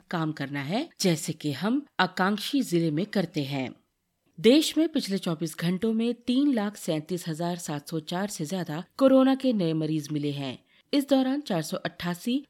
काम करना है जैसे कि हम आकांक्षी जिले में करते हैं देश में पिछले 24 घंटों में तीन लाख सैतीस हजार सात सौ चार ऐसी ज्यादा कोरोना के नए मरीज मिले हैं इस दौरान चार सौ अट्ठासी